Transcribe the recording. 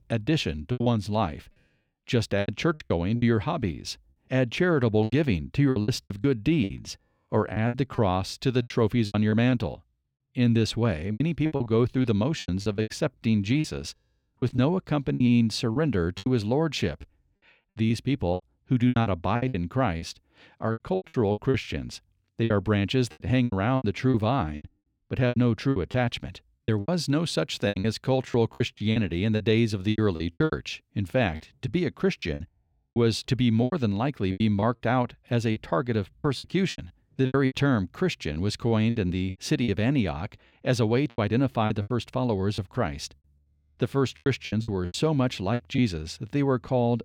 addition to one's life. Just add church going to your hobbies, add charitable giving to your list of good deeds, or add the cross to the trophies on your mantle in this way many people go through the motions of accepting jesus with no accompanying surrender to his lordship these people who do not abide in christ are cultural christians they are branches that hang around the true vine but have no true attachment there was no such thing as cultural christianity in the days of the early church in fact to be a christian was to be more than likely be marked out as a target of persecution the very term Christian was coined in the city of Antioch as a way to identify the first followers of Christ. The first Christians were so much like Jesus that they were called